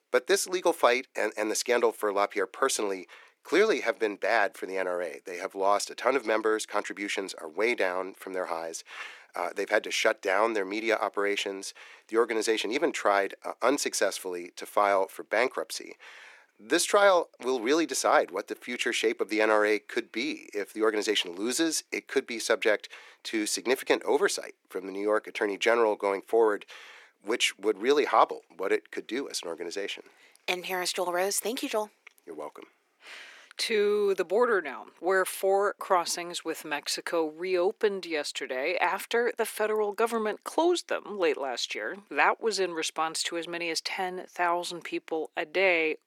But this legal fight and, and the scandal for Lapierre personally clearly have been bad for the NRA. They have lost a ton of members, contributions are way down from their highs. Uh, they've had to shut down their media operations. The organization even tried uh, unsuccessfully to file for bankruptcy. This trial will really decide what the future shape of the NRA could be. If the organization loses, it could be subject to significant oversight from the New York Attorney General going forward. Which would really hobble what it could do as an organization. And Harris Joel Rose. Thank you, Joel. You're welcome. To the border now, where four crossings with Mexico reopened yesterday after the federal government closed them late last year. That was in response to as many as ten thousand people a day